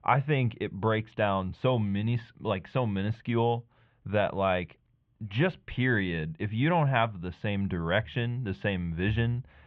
i think it breaks down so many minis- like so minuscule that like just period if you don't have the same direction the same vision